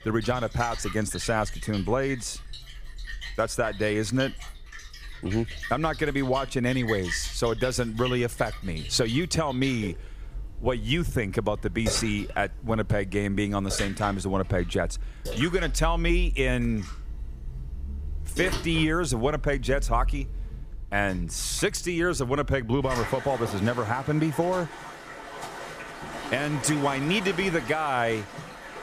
the Regina Pats against the Saskatoon Blades. That's that day, isn't it? Mm-hmm. I'm not going to be watching anyways, so it doesn't really affect me. So you tell me what you think about the BC at Winnipeg game being on the same time as the Winnipeg Jets. You're going to tell me in. 50 years of Winnipeg Jets hockey and 60 years of Winnipeg Blue Bomber football. This has never happened before. And do I need to be the guy